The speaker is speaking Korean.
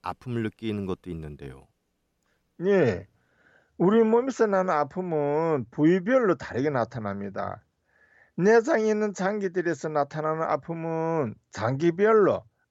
아픔을 느끼는 것도 있는데요. 네. 우리 몸에서 나는 아픔은 부위별로 다르게 나타납니다. 내장에 있는 장기들에서 나타나는 아픔은 장기별로